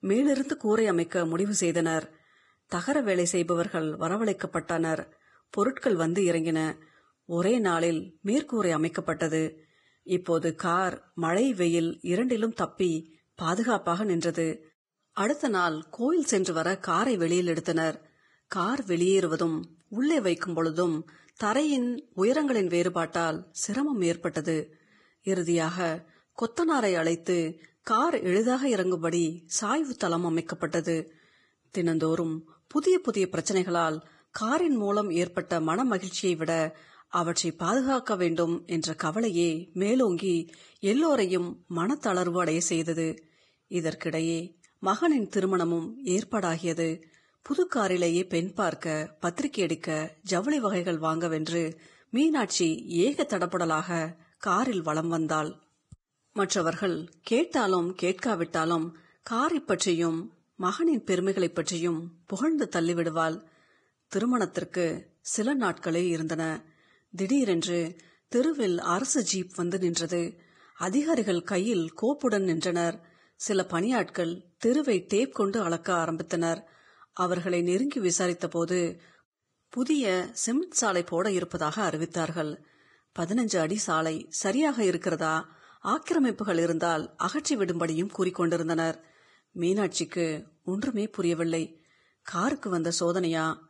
மேலிருந்து கூரை அமைக்க முடிவு செய்தனர் தகர வேலை செய்பவர்கள் வரவழைக்கப்பட்டனர் பொருட்கள் வந்து இறங்கின ஒரே நாளில் மேற்கூரை அமைக்கப்பட்டது இப்போது கார் மழை வெயில் இரண்டிலும் தப்பி பாதுகாப்பாக நின்றது அடுத்த நாள் கோயில் சென்று வர காரை வெளியில் எடுத்தனர் கார் வெளியேறுவதும் உள்ளே வைக்கும் தரையின் உயரங்களின் வேறுபாட்டால் சிரமம் ஏற்பட்டது இறுதியாக கொத்தனாரை அழைத்து கார் எளிதாக இறங்கும்படி சாய்வு தளம் அமைக்கப்பட்டது தினந்தோறும் புதிய புதிய பிரச்சனைகளால் காரின் மூலம் ஏற்பட்ட மன மகிழ்ச்சியை விட அவற்றை பாதுகாக்க வேண்டும் என்ற கவலையே மேலோங்கி எல்லோரையும் மனத்தளர்வு அடைய செய்தது இதற்கிடையே மகனின் திருமணமும் ஏற்பாடாகியது புது காரிலேயே பெண் பார்க்க பத்திரிகை அடிக்க ஜவுளி வகைகள் வாங்க வென்று மீனாட்சி ஏக தடப்பொடலாக காரில் வலம் வந்தாள் மற்றவர்கள் கேட்டாலும் கேட்காவிட்டாலும் காரை பற்றியும் மகனின் பெருமைகளை பற்றியும் புகழ்ந்து தள்ளிவிடுவாள் திருமணத்திற்கு சில நாட்களே இருந்தன திடீரென்று தெருவில் அரசு ஜீப் வந்து நின்றது அதிகாரிகள் கையில் கோப்புடன் நின்றனர் சில பணியாட்கள் தெருவை டேப் கொண்டு அளக்க ஆரம்பித்தனர் அவர்களை நெருங்கி விசாரித்த போது புதிய சிமெண்ட் சாலை போட இருப்பதாக அறிவித்தார்கள் பதினஞ்சு அடி சாலை சரியாக இருக்கிறதா ஆக்கிரமிப்புகள் இருந்தால் அகற்றிவிடும்படியும் கூறிக்கொண்டிருந்தனர் மீனாட்சிக்கு ஒன்றுமே புரியவில்லை காருக்கு வந்த சோதனையா